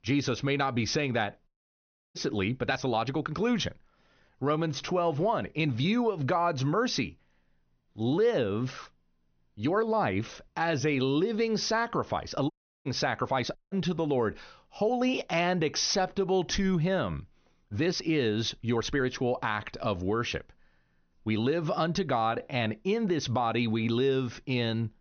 jesus may not be saying that explicitly but that's the logical conclusion romans 12:1 in view of god's mercy live your life as a living sacrifice, a living sacrifice unto the Lord, holy and acceptable to Him. This is your spiritual act of worship. We live unto God, and in this body we live in